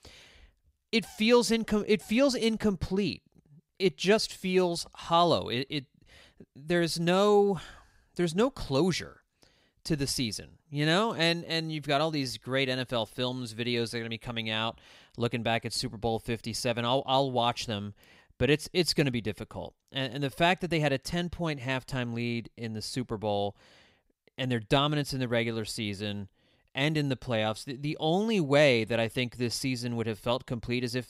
it feels incom- it feels incomplete. It just feels hollow. It, it, there's, no, there's no closure to the season, you know? And, and you've got all these great NFL films, videos that are going to be coming out looking back at Super Bowl 57. I'll, I'll watch them, but it's, it's going to be difficult. And, and the fact that they had a 10 point halftime lead in the Super Bowl and their dominance in the regular season. And in the playoffs, the only way that I think this season would have felt complete is if